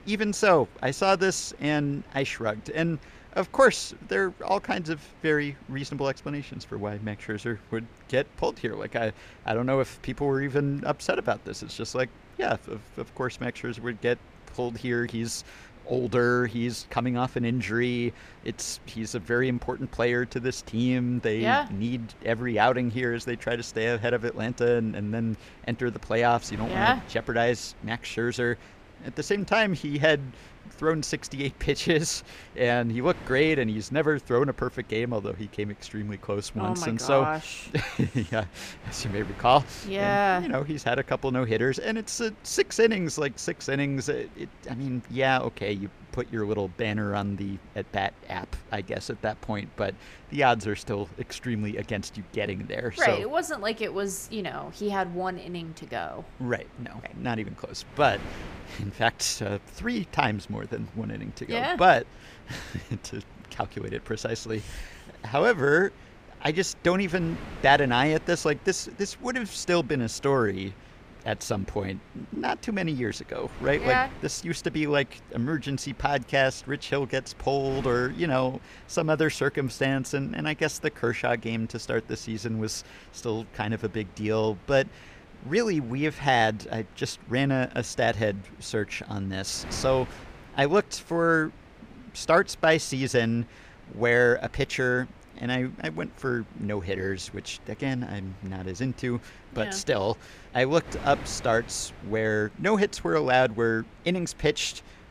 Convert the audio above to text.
even so, I saw this and I shrugged. And of course, there are all kinds of very reasonable explanations for why Max Scherzer would get pulled here. Like I, I don't know if people were even upset about this. It's just like, yeah, of, of course, Max Scherzer would get pulled here. He's older. He's coming off an injury. It's he's a very important player to this team. They yeah. need every outing here as they try to stay ahead of Atlanta and, and then enter the playoffs. You don't yeah. want to jeopardize Max Scherzer. At the same time, he had thrown sixty-eight pitches, and he looked great. And he's never thrown a perfect game, although he came extremely close once. Oh my and gosh. so, yeah, as you may recall, yeah, and, you know, he's had a couple no hitters, and it's uh, six innings, like six innings. It, it, I mean, yeah, okay, you put your little banner on the at bat app, I guess, at that point. But the odds are still extremely against you getting there. Right? So. It wasn't like it was. You know, he had one inning to go. Right? No, okay. not even close. But. in fact uh, three times more than one inning to go yeah. but to calculate it precisely however i just don't even bat an eye at this like this, this would have still been a story at some point not too many years ago right yeah. like this used to be like emergency podcast rich hill gets pulled or you know some other circumstance and, and i guess the kershaw game to start the season was still kind of a big deal but really we have had i just ran a, a stathead search on this so i looked for starts by season where a pitcher and i, I went for no hitters which again i'm not as into but yeah. still i looked up starts where no hits were allowed where innings pitched